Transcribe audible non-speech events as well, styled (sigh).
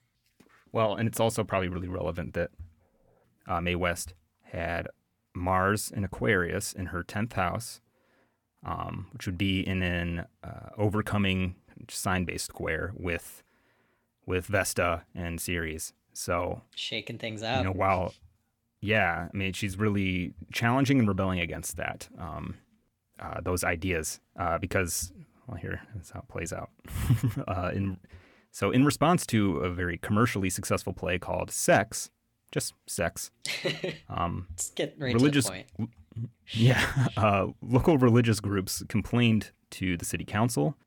well and it's also probably really relevant that Mae um, west had Mars and Aquarius in her tenth house, um, which would be in an uh, overcoming sign-based square with with Vesta and Ceres. So shaking things up. You know, while, yeah, I mean she's really challenging and rebelling against that. Um, uh, those ideas, uh, because well, here is how it plays out. (laughs) uh, in so in response to a very commercially successful play called Sex. Just sex. Um, (laughs) just right religious, to point. L- yeah. (laughs) uh, local religious groups complained to the city council,